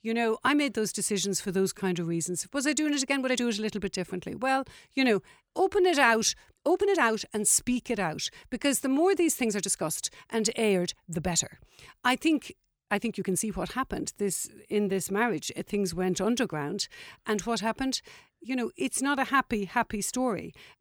you know, I made those decisions for those kind of reasons. Was I doing it again? Would I do it a little bit differently?" Well, you know, open it out, open it out, and speak it out. Because the more these things are discussed and aired, the better. I think, I think you can see what happened. This in this marriage, things went underground, and what happened? You know, it's not a happy, happy story,